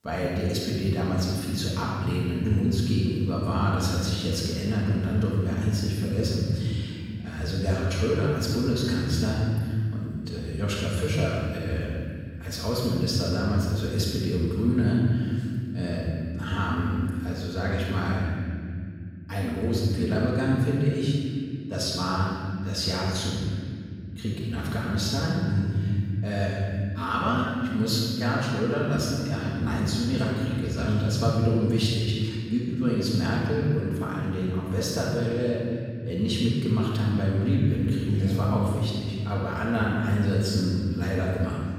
Weil die SPD damals auch viel zu ablehnend mhm. uns gegenüber war. Das hat sich jetzt geändert und dann dürfen wir eins nicht vergessen. Äh, also Gerhard Schröder als Bundeskanzler und äh, Joschka Fischer äh, als Außenminister damals, also SPD und Grüne, äh, haben also, sage ich mal, einen großen Fehler begangen, finde ich. Das war das Ja zum Krieg in Afghanistan. Mhm. Äh, aber ich muss Gerhard Schröder lassen, er hat Nein zum Irakkrieg gesagt. Mhm. Das war wiederum wichtig. Wie übrigens Merkel und vor allen Dingen auch Westerwelle äh, nicht mitgemacht haben beim Libyen-Krieg. Ja. Das war auch wichtig. Aber bei anderen Einsätzen leider immer.